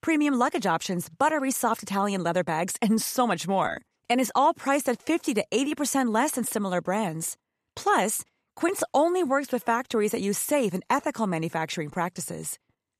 premium luggage options, buttery soft Italian leather bags, and so much more. And is all priced at 50 to 80% less than similar brands. Plus, Quince only works with factories that use safe and ethical manufacturing practices.